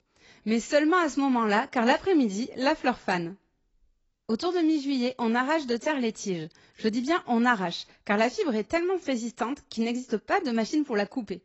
Mais seulement à ce moment-là, car l'après-midi, la fleur fane. Autour de mi-juillet, on arrache de terre les tiges. Je dis bien on arrache, car la fibre est tellement résistante qu'il n'existe pas de machine pour la couper.